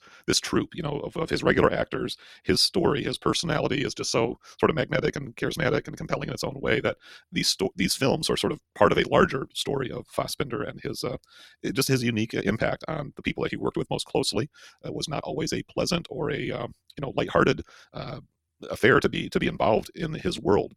this troupe you know of, of his regular actors his story his personality is just so sort of magnetic and charismatic and compelling in its own way that these sto- these films are sort of part of a larger story of Fassbinder and his uh, just his unique impact on the people that he worked with most closely it was not always a pleasant or a um, you know lighthearted uh affair to be to be involved in his world